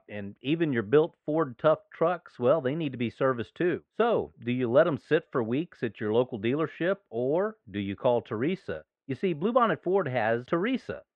and even your built Ford tough trucks, well, they need to be serviced too. So, do you let them sit for weeks at your local dealership, or do you call Teresa? You see, Bluebonnet Ford has Teresa.